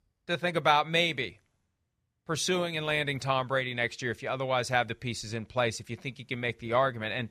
to think about maybe. Pursuing and landing Tom Brady next year, if you otherwise have the pieces in place, if you think you can make the argument, and